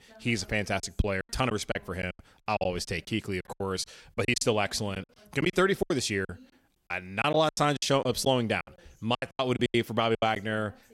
He's a fantastic player. Ton of respect for him. I'll always take Keekley, of course, but he's still excellent. Gonna be 34 this year. Not a lot of signs of up slowing down. My thought would be for Bobby Wagner